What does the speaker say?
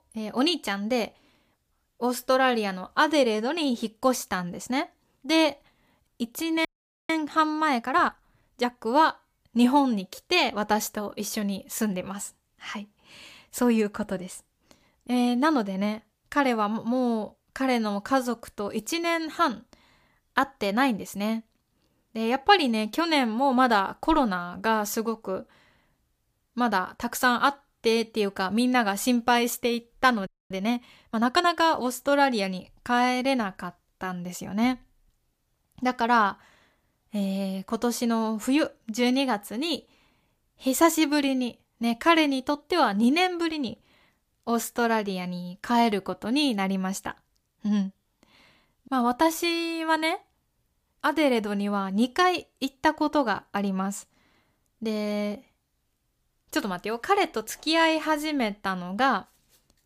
お兄ちゃんでオーストラリアのアデレードに引っ越したんですねで1年半前からジャックは日本に来て私と一緒に住んでますはいそういうことです、えー、なのでね彼はもう彼の家族と1年半会ってないんですねでやっぱりね去年もまだコロナがすごくまだたくさんあってっていうかみんなが心配していったのでね、まあ、なかなかオーストラリアに帰れなかったんですよねだから、えー、今年の冬12月に久しぶりに、ね、彼にとっては2年ぶりにオーストラリアに帰ることになりましたうんまあ私はねアデレドには2回行ったことがありますでちょっと待ってよ。彼と付き合い始めたのが